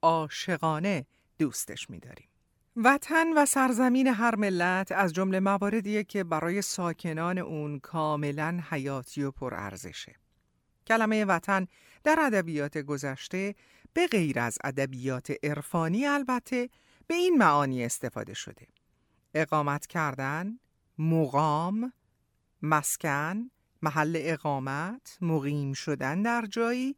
عاشقانه دوستش میداریم وطن و سرزمین هر ملت از جمله مواردیه که برای ساکنان اون کاملا حیاتی و پرارزشه کلمه وطن در ادبیات گذشته به غیر از ادبیات عرفانی البته به این معانی استفاده شده اقامت کردن مقام مسکن محل اقامت مقیم شدن در جایی